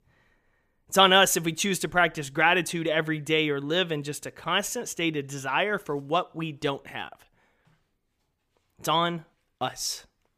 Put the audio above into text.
It's on us if we choose to practice gratitude every day or live in just a constant state of desire for what we don't have. It's on us.